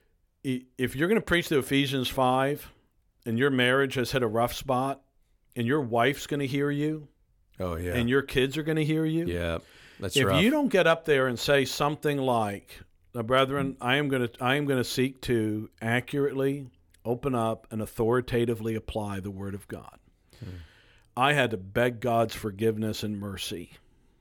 If you're gonna preach the Ephesians five, and your marriage has hit a rough spot, and your wife's gonna hear you, oh, yeah. and your kids are gonna hear you, yeah. That's if rough. you don't get up there and say something like, uh, "Brethren, mm-hmm. I am gonna I am gonna seek to accurately open up and authoritatively apply the Word of God." Hmm. I had to beg God's forgiveness and mercy